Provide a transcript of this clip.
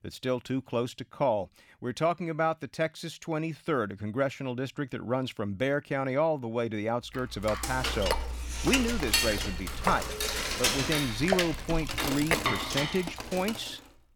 that's still too close to call. We're talking about the Texas 23rd. Third, a congressional district that runs from Bear County all the way to the outskirts of El Paso, we knew this race would be tight, but within zero point three percentage points.